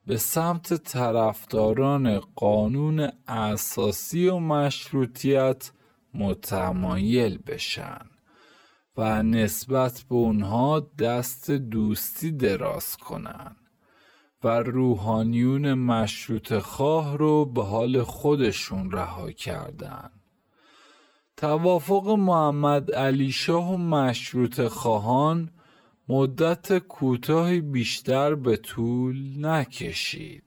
به سمت طرفداران قانون اساسی و مشروطیت متمایل بشن و نسبت به آنها دست دوستی دراز کنن و روحانیون مشروط خواه رو به حال خودشون رها کردند. توافق محمد علی شاه و مشروط خواهان مدت کوتاهی بیشتر به طول